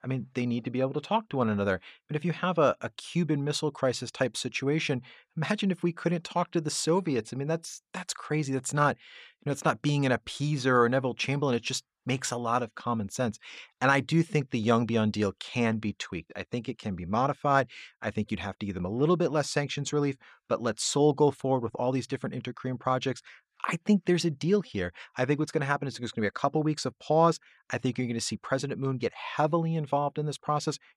I mean, they need to be able to talk to one another. But if you have a, a Cuban Missile Crisis type situation, imagine if we couldn't talk to the Soviets. I mean, that's that's crazy. That's not, you know, it's not being an appeaser or Neville Chamberlain. It's just. Makes a lot of common sense. And I do think the Young Beyond deal can be tweaked. I think it can be modified. I think you'd have to give them a little bit less sanctions relief, but let Seoul go forward with all these different inter Korean projects. I think there's a deal here. I think what's going to happen is there's going to be a couple weeks of pause. I think you're going to see President Moon get heavily involved in this process.